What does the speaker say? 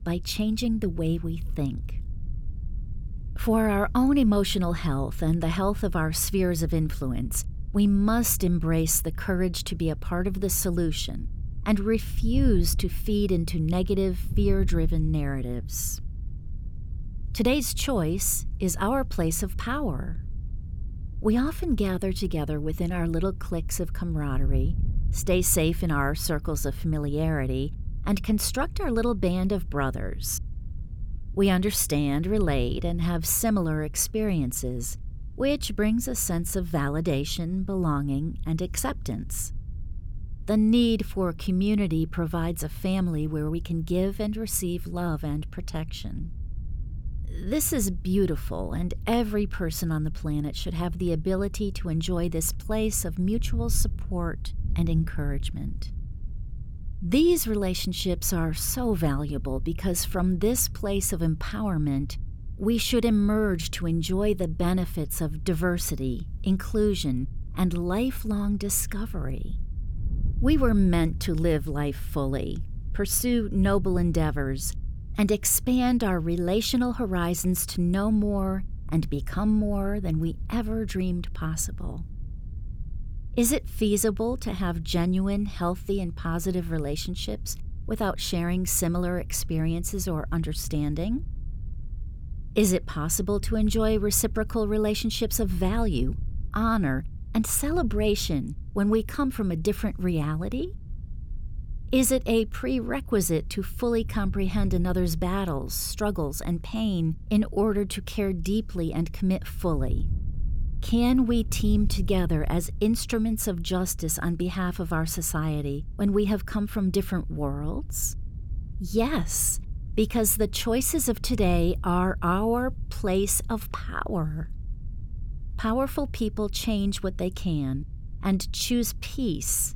By changing the way we think. For our own emotional health and the health of our spheres of influence, we must embrace the courage to be a part of the solution and refuse to feed into negative, fear driven narratives. Today's choice is our place of power. We often gather together within our little cliques of camaraderie, stay safe in our circles of familiarity, and construct our little band of brothers. We understand, relate, and have similar experiences, which brings a sense of validation, belonging, and acceptance. The need for a community provides a family where we can give and receive love and protection. This is beautiful, and every person on the planet should have the ability to enjoy this place of mutual support and encouragement. These relationships are so valuable because from this place of empowerment, we should emerge to enjoy the benefits of diversity, inclusion, and lifelong discovery. We were meant to live life fully, pursue noble endeavors, and expand our relational horizons to know more and become more than we ever dreamed possible. Is it feasible to have genuine, healthy, and positive relationships without sharing similar experiences or understanding? Is it possible to enjoy reciprocal relationships of value, honor, and celebration when we come from a different reality? Is it a prerequisite to fully comprehend another's battles, struggles, and pain in order to care deeply and commit fully? Can we team together as instruments of justice on behalf of our society when we have come from different worlds? Yes, because the choices of today are our place of power. Powerful people change what they can and choose peace